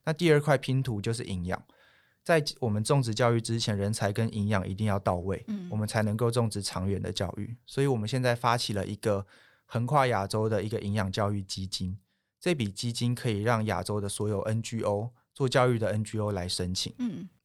那第二块拼图就是营养。在我们种植教育之前，人才跟营养一定要到位，嗯、我们才能够种植长远的教育。所以我们现在发起了一个横跨亚洲的一个营养教育基金，这笔基金可以让亚洲的所有 NGO 做教育的 NGO 来申请，嗯